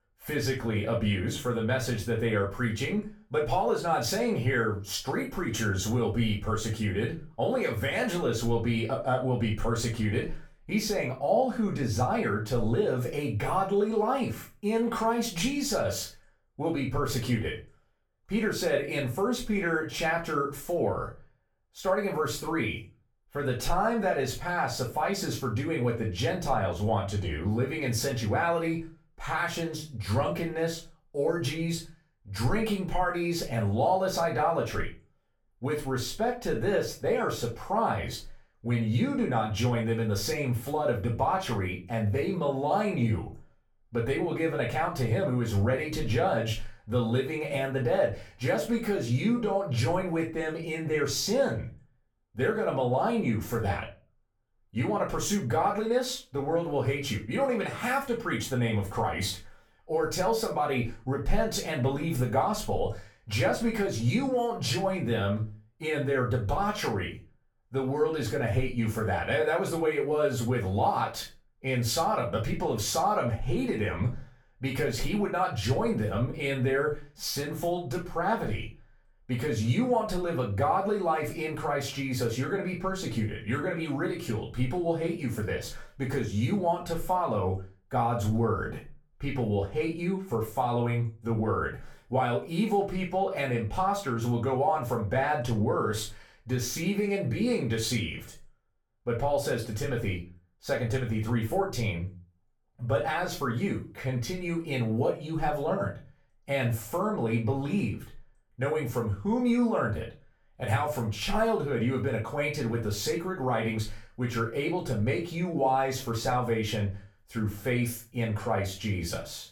physically abused for the message that they are preaching. But Paul is not saying here street preachers will be persecuted. Only evangelists will be uh, will be persecuted he's saying all who desire to live a godly life in christ jesus will be persecuted peter said in 1 peter chapter 4 starting in verse 3 for the time that is past suffices for doing what the gentiles want to do living in sensuality passions drunkenness orgies drinking parties and lawless idolatry with respect to this they are surprised. When you do not join them in the same flood of debauchery and they malign you, but they will give an account to him who is ready to judge the living and the dead. Just because you don't join with them in their sin, they're gonna malign you for that. You wanna pursue godliness, the world will hate you. You don't even have to preach the name of Christ or tell somebody, repent and believe the gospel, just because you won't join them in their debauchery. The world is going to hate you for that. That was the way it was with Lot in Sodom. The people of Sodom hated him because he would not join them in their sinful depravity. Because you want to live a godly life in Christ Jesus, you're going to be persecuted, you're going to be ridiculed. People will hate you for this because you want to follow God's word. People will hate you for following the word, while evil people and imposters will go on from bad to worse, deceiving and being deceived. But Paul says to Timothy, 2 Timothy 3 14, But as for you, continue in what you have learned and firmly believed, knowing from whom you learned it and how from childhood you have been acquainted with the sacred writings which are able to make you wise for salvation. Through faith in Christ Jesus.